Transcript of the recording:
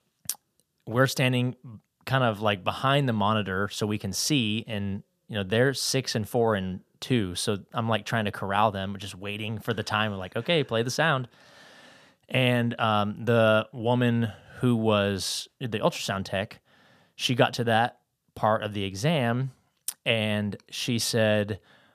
we're standing kind of like behind the monitor so we can see. And you know, they're six and four and two. So I'm like trying to corral them, we're just waiting for the time we're like, okay, play the sound, and um, the woman who was the ultrasound tech, she got to that part of the exam and she said,